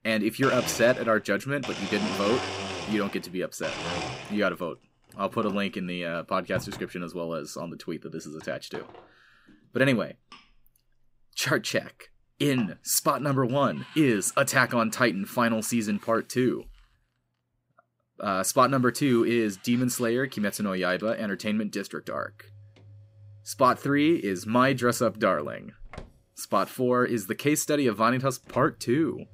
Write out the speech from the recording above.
and if you're upset at our judgment, but you didn't vote, you don't get to be upset. You got to vote. I'll put a link in the uh, podcast description as well as on the tweet that this is attached to. But anyway, chart check. In spot number one is Attack on Titan: Final Season Part Two. Uh, spot number two is Demon Slayer Kimetsu no Yaiba Entertainment District Arc. Spot three is My Dress Up Darling. Spot four is The Case Study of Vanitas Part Two. Uh,